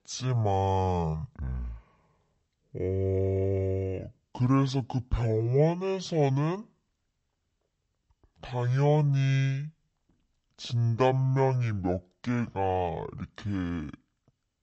음. 어 그래서 그 병원에서는 당연히 진단명이 몇 개가 이렇게